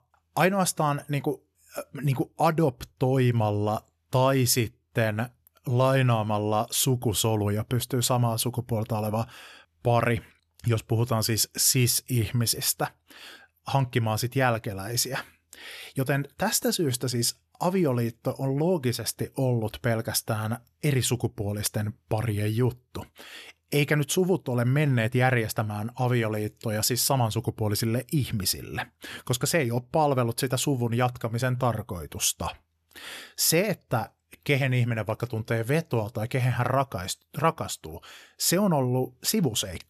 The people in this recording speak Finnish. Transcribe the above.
ainoastaan niinku, niinku adoptoimalla tai sitten lainaamalla sukusoluja pystyy samaa sukupuolta oleva pari, jos puhutaan siis sis-ihmisistä, hankkimaan sitten jälkeläisiä. Joten tästä syystä siis... Avioliitto on loogisesti ollut pelkästään eri sukupuolisten parien juttu. Eikä nyt suvut ole menneet järjestämään avioliittoja siis samansukupuolisille ihmisille, koska se ei ole palvellut sitä suvun jatkamisen tarkoitusta. Se, että kehen ihminen vaikka tuntee vetoa tai kehen hän rakastuu, se on ollut